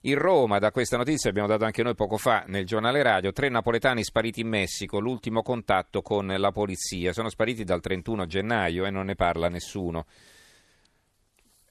In Roma, da questa notizia, abbiamo dato anche noi poco fa nel giornale radio: tre napoletani spariti in Messico. L'ultimo contatto con la polizia. Sono spariti dal 31 gennaio e non ne parla nessuno.